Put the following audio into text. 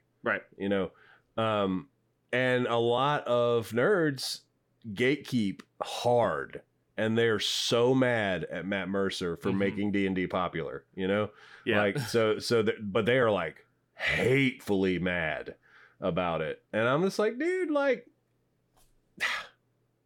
right you know um and a lot of nerds gatekeep hard and they're so mad at matt mercer for mm-hmm. making d d popular you know yeah. like so so but they are like hatefully mad about it and i'm just like dude like